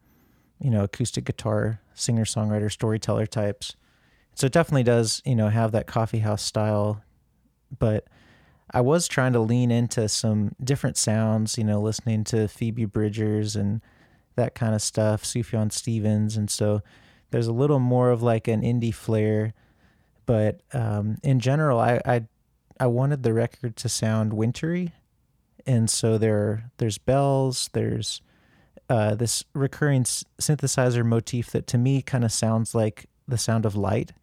you know, acoustic guitar singer songwriter storyteller types. So it definitely does you know have that coffee house style. But I was trying to lean into some different sounds. You know, listening to Phoebe Bridgers and that kind of stuff, Sufjan Stevens, and so. There's a little more of like an indie flair, but um, in general, I, I, I wanted the record to sound wintry. And so there, there's bells, there's uh, this recurring synthesizer motif that to me kind of sounds like the sound of light,